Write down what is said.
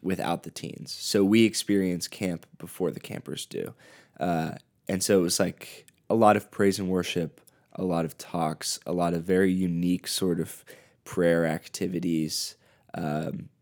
without the teens. So we experience camp before the campers do. Uh, and so it was like a lot of praise and worship, a lot of talks, a lot of very unique sort of prayer activities, um,